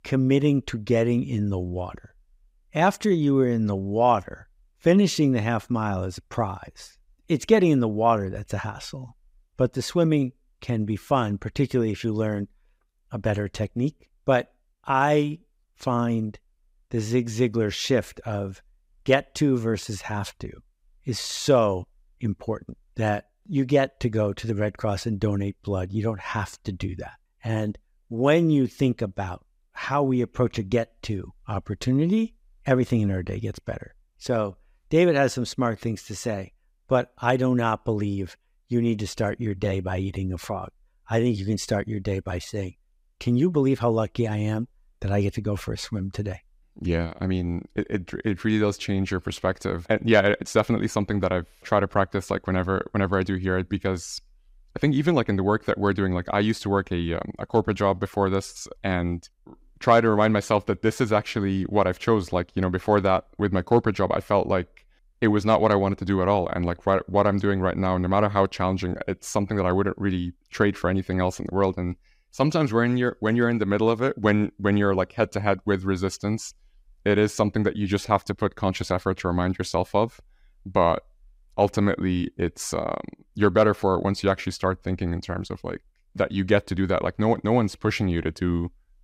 committing to getting in the water. After you are in the water, finishing the half mile is a prize. It's getting in the water that's a hassle, but the swimming can be fun, particularly if you learn a better technique. But I find the Zig Ziglar shift of get to versus have to. Is so important that you get to go to the Red Cross and donate blood. You don't have to do that. And when you think about how we approach a get to opportunity, everything in our day gets better. So, David has some smart things to say, but I do not believe you need to start your day by eating a frog. I think you can start your day by saying, Can you believe how lucky I am that I get to go for a swim today? Yeah, I mean, it, it it really does change your perspective, and yeah, it's definitely something that I've tried to practice. Like whenever whenever I do hear it, because I think even like in the work that we're doing, like I used to work a um, a corporate job before this, and try to remind myself that this is actually what I've chose. Like you know, before that with my corporate job, I felt like it was not what I wanted to do at all, and like right, what I'm doing right now, no matter how challenging, it's something that I wouldn't really trade for anything else in the world. And sometimes we're when, when you're in the middle of it, when when you're like head to head with resistance. It is something that you just have to put conscious effort to remind yourself of, but ultimately, it's um, you're better for it once you actually start thinking in terms of like that. You get to do that. Like no no one's pushing you to do